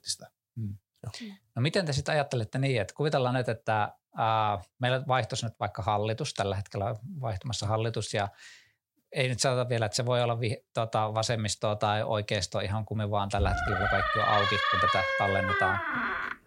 Mm. No miten te sitten ajattelette niin, että kuvitellaan nyt, että ää, meillä vaihtuisi nyt vaikka hallitus, tällä hetkellä vaihtumassa hallitus ja ei nyt sanota vielä, että se voi olla vi- tota vasemmistoa tai oikeistoa ihan kummin vaan tällä hetkellä vielä kaikki on auki, kun tätä tallennetaan.